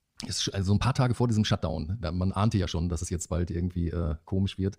es, also ein paar Tage vor diesem Shutdown, da man ahnte ja schon, dass es jetzt bald irgendwie äh, komisch wird,